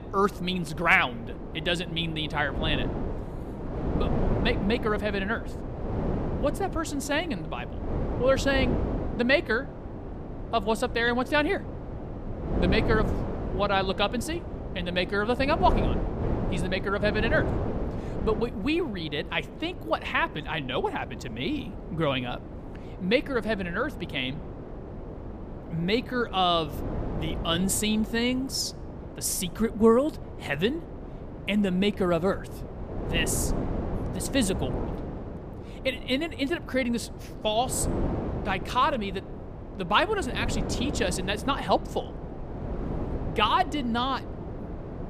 earth means ground. It doesn't mean the entire planet. But make, maker of heaven and earth. What's that person saying in the Bible? Well, they're saying the maker of what's up there and what's down here. The maker of what I look up and see and the maker of the thing I'm walking on. He's the maker of heaven and earth. But we, we read it, I think what happened, I know what happened to me growing up, maker of heaven and earth became maker of the unseen things, the secret world, heaven, and the maker of earth. This. This physical world. And it ended up creating this false dichotomy that the Bible doesn't actually teach us, and that's not helpful. God did not